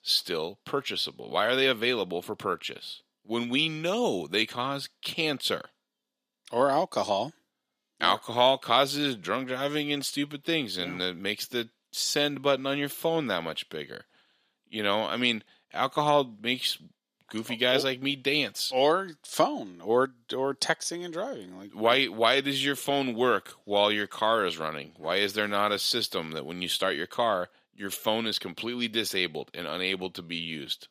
still purchasable why are they available for purchase when we know they cause cancer or alcohol alcohol yeah. causes drunk driving and stupid things and yeah. it makes the send button on your phone that much bigger you know i mean alcohol makes goofy guys like me dance or phone or or texting and driving like why why does your phone work while your car is running why is there not a system that when you start your car your phone is completely disabled and unable to be used